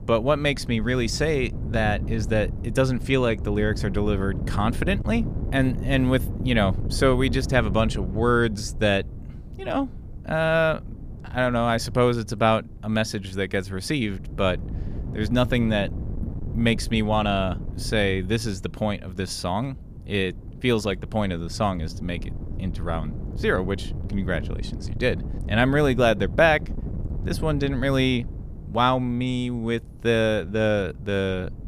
but what makes me really say that is that it doesn't feel like the lyrics are delivered confidently, and and with you know, so we just have a bunch of words that, you know, uh, I don't know. I suppose it's about a message that gets received, but there's nothing that makes me wanna say this is the point of this song. It feels like the point of the song is to make it into round zero. Which congratulations, you did, and I'm really glad they're back. This one didn't really. Wow me with the the the